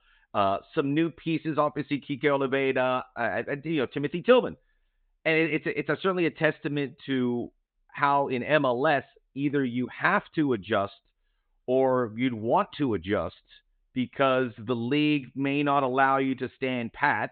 some new pieces, obviously Kike Oliveira, uh, uh, you know Timothy Tillman. and it, it's a, it's a certainly a testament to how in MLS either you have to adjust or you'd want to adjust because the league may not allow you to stand pat